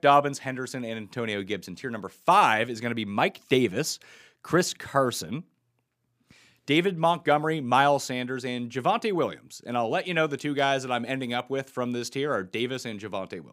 Dobbins, Henderson, and Antonio Gibson. Tier number five is going to be Mike Davis, Chris Carson, David Montgomery, Miles Sanders, and Javante Williams. And I'll let you know the two guys that I'm ending up with from this tier are Davis and Javante